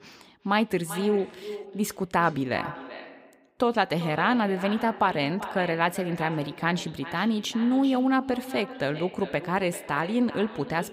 Mai târziu, discutabile. Tot la Teheran a devenit aparent că relația dintre americani și britanici nu e una perfectă, lucru pe care Stalin îl putea